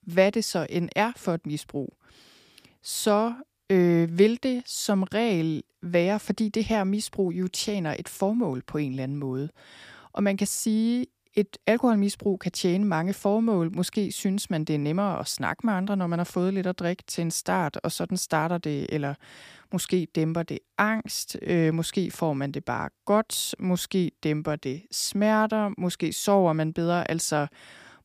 hvad det så end er for et misbrug, så... Øh, vil det som regel være, fordi det her misbrug jo tjener et formål på en eller anden måde. Og man kan sige, at et alkoholmisbrug kan tjene mange formål. Måske synes man, det er nemmere at snakke med andre, når man har fået lidt at drikke til en start, og sådan starter det, eller måske dæmper det angst, øh, måske får man det bare godt, måske dæmper det smerter, måske sover man bedre, altså...